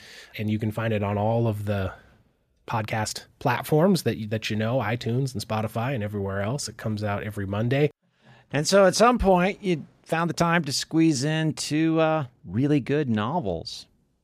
And you can find it on all of the podcast platforms that you, that you know, iTunes and Spotify, and everywhere else. It comes out every Monday. And so, at some point, you found the time to squeeze into uh, really good novels.